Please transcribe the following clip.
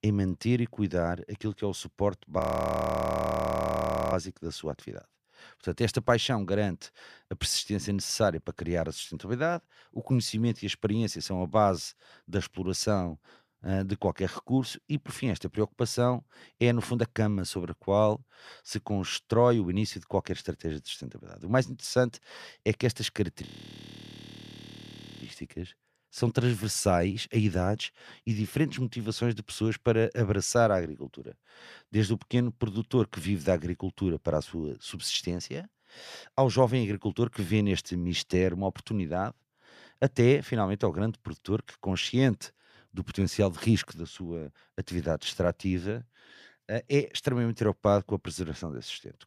em é manter e cuidar aquilo que é o suporte básico da sua atividade. Portanto, esta paixão garante a persistência necessária para criar a sustentabilidade, o conhecimento e a experiência são a base da exploração uh, de qualquer recurso e, por fim, esta preocupação é, no fundo, a cama sobre a qual se constrói o início de qualquer estratégia de sustentabilidade. O mais interessante é que estas características são transversais a idades e diferentes motivações de pessoas para abraçar a agricultura, desde o pequeno produtor que vive da agricultura para a sua subsistência. Ao jovem agricultor que vê neste mistério uma oportunidade, até finalmente ao grande produtor que, consciente do potencial de risco da sua atividade extrativa, é extremamente preocupado com a preservação desse sustento.